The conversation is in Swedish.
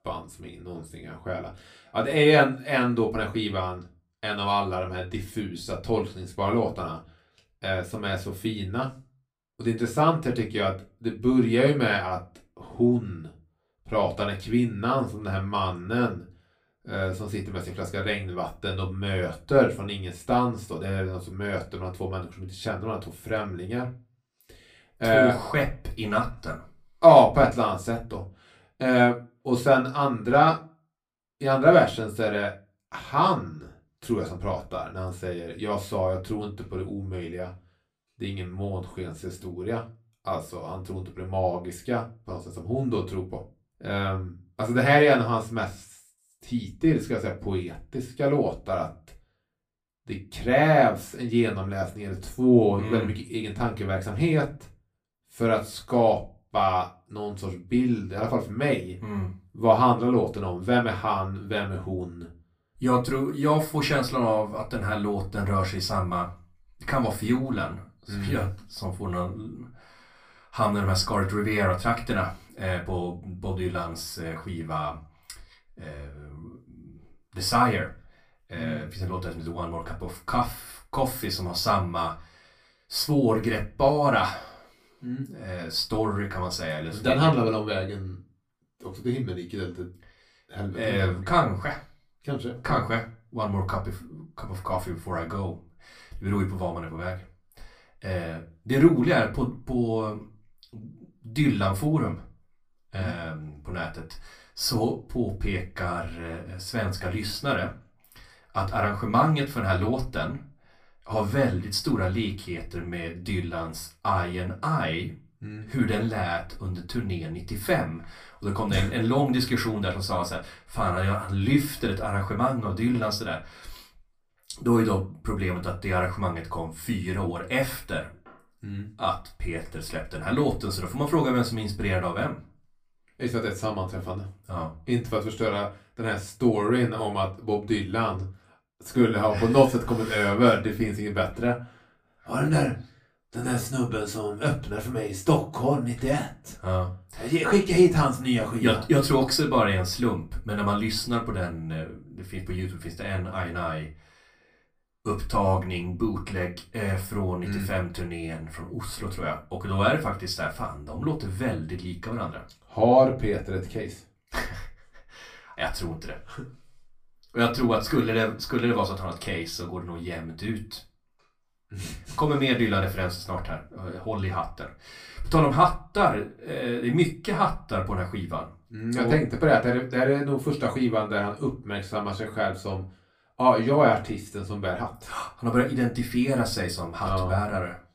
band som ingen någonsin kan stjäla. Ja, det är ju ändå på den här skivan en av alla de här diffusa tolkningsbara låtarna eh, som är så fina. Och det är intressant här tycker jag att det börjar ju med att hon pratar när kvinnan som den här mannen eh, som sitter med sin flaska regnvatten och möter från ingenstans då. Det är något som möter mellan två människor som inte känner varandra, två främlingar. Två eh. skepp i natten. Ja, på ett eller annat sätt då. Eh, och sen andra, i andra versen så är det han tror jag som pratar när han säger jag sa jag tror inte på det omöjliga. Det är ingen historia Alltså han tror inte på det magiska på något sätt som hon då tror på. Um, alltså det här är en av hans mest hittills poetiska låtar. Att det krävs en genomläsning eller två och mm. väldigt mycket egen tankeverksamhet för att skapa någon sorts bild, i alla fall för mig. Mm. Vad handlar låten om? Vem är han? Vem är hon? Jag tror, jag får känslan av att den här låten rör sig i samma... Det kan vara fiolen mm. som, jag, som får någon, hamnar i de här Scarlett Rivera-trakterna. På Bob Dylans skiva Desire. Mm. Det finns en låt som heter One More Cup of Coffee. Som har samma svårgreppbara mm. story kan man säga. Eller Men den handlar väl om vägen också till himmelriket? Eh, kanske. kanske. Kanske. Kanske. One More cup of, cup of Coffee Before I Go. Det beror ju på var man är på väg. Eh, det roliga är roligare, på, på forum. Mm. Eh, på nätet så påpekar eh, svenska lyssnare att arrangemanget för den här låten har väldigt stora likheter med Dylans I N' Eye mm. hur den lät under turné 95 och då kom det en, en lång diskussion där som sa så här fan han, han lyfter ett arrangemang av Dylans sådär då är då problemet att det arrangemanget kom fyra år efter mm. att Peter släppte den här låten så då får man fråga vem som är inspirerad av vem är så att det är ett sammanträffande. Ja. Inte för att förstöra den här storyn om att Bob Dylan skulle ha på något sätt kommit över. Det finns inget bättre. Ja, den, där, den där snubben som öppnar för mig i Stockholm 91. Ja. Skicka hit hans nya skiva. Jag, jag tror också det bara är en slump. Men när man lyssnar på den, det finns på YouTube, finns det en Eye Upptagning, bootleg eh, Från 95-turnén mm. Från Oslo tror jag Och då är det faktiskt så här Fan, de låter väldigt lika varandra Har Peter ett case? jag tror inte det Och jag tror att skulle det, skulle det vara så att han har ett case så går det nog jämnt ut mm. Kommer mer dylla referenser snart här Håll i hatten På tal om hattar eh, Det är mycket hattar på den här skivan mm, Jag Och... tänkte på det, att det här är nog första skivan där han uppmärksammar sig själv som Ja, jag är artisten som bär hatt. Han har börjat identifiera sig som hattbärare.